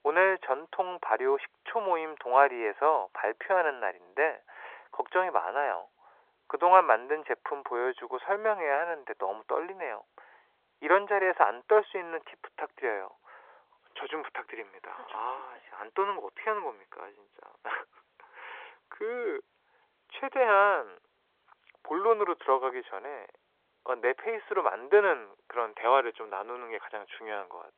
오늘 전통 발효 식초 모임 동아리에서 발표하는 날인데, 걱정이 많아요. 그동안 만든 제품 보여주고 설명해야 하는데 너무 떨리네요. 이런 자리에서 안떨수 있는 팁 부탁드려요. 저좀 부탁드립니다. 아, 안 떠는 거 어떻게 하는 겁니까, 진짜? 그, 최대한 본론으로 들어가기 전에 내 페이스로 만드는 그런 대화를 좀 나누는 게 가장 중요한 것